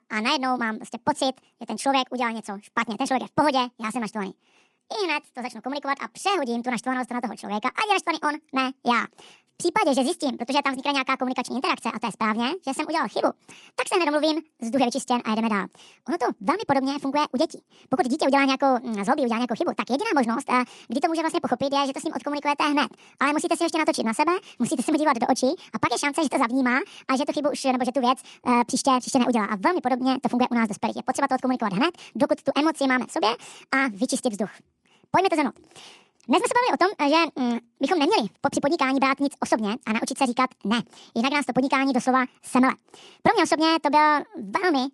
a najednou mám prostě pocit, že ten člověk udělal něco špatně. Ten člověk je v pohodě, já jsem naštvaný. I hned to začnu komunikovat a přehodím tu naštvanost na toho člověka, ať je naštvaný on, ne já. V případě, že zjistím, protože tam vznikne nějaká komunikační interakce, a to je správně, že jsem udělal chybu, tak se hned domluvím, vzduch je vyčistěn a jedeme dál. Ono to velmi podobně funguje u dětí pokud dítě udělá nějakou zlobí, udělá nějakou chybu, tak jediná možnost, kdy to může vlastně pochopit, je, že to s ním odkomunikujete hned. Ale musíte si ho ještě natočit na sebe, musíte se mu dívat do očí a pak je šance, že to zavnímá a že tu chybu už, nebo že tu věc příště, příště neudělá. A velmi podobně to funguje u nás dospělých. Je potřeba to odkomunikovat hned, dokud tu emoci máme v sobě a vyčistit vzduch. Pojďme to not. Dnes jsme se bavili o tom, že bychom neměli při podnikání brát nic osobně a naučit se říkat ne. Jinak nás to podnikání doslova semele. Pro mě osobně to byl velmi